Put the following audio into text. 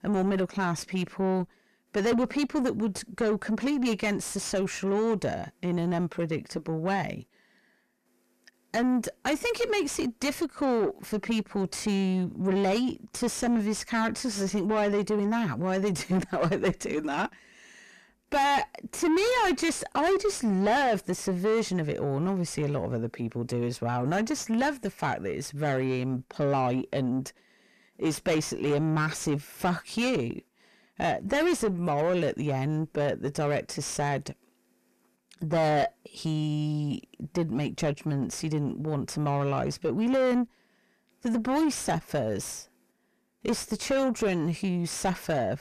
and more middle-class people. but they were people that would go completely against the social order in an unpredictable way. and i think it makes it difficult for people to relate to some of his characters. i think, why are they doing that? why are they doing that? why are they doing that? But to me, I just, I just love the subversion of it all, and obviously a lot of other people do as well. And I just love the fact that it's very impolite and is basically a massive fuck you. Uh, there is a moral at the end, but the director said that he didn't make judgments, he didn't want to moralize. But we learn that the boy suffers; it's the children who suffer